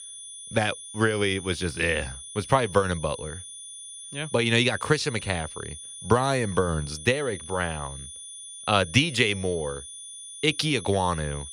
that really was just yeah was probably Vernon Butler. Yeah, but you know you got Christian McCaffrey, Brian Burns, Derek Brown, uh, DJ Moore, Ike Iguanu,